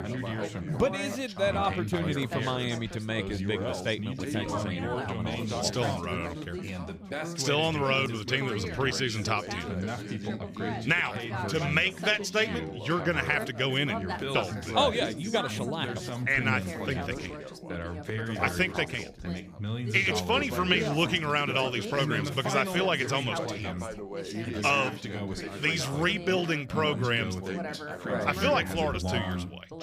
but is it that opportunity for miami to make as big of a statement with texas a&m coming off the wall still on the road i don't care still on the road with a team that was a preseason top 10 now to make that statement you're gonna have to go in and dog this oh yeah you gotta shellac them and i think they can i think they can it's funny for me looking around at all these programs because i feel like it's almost tiered of these rebuilding programs i feel like florida's two years away